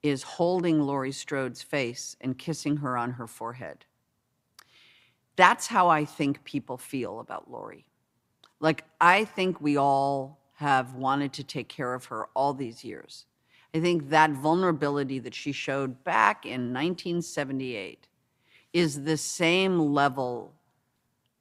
is holding Laurie Strode's face and kissing her on her forehead. That's how I think people feel about Laurie. Like I think we all have wanted to take care of her all these years. I think that vulnerability that she showed back in 1978 is the same level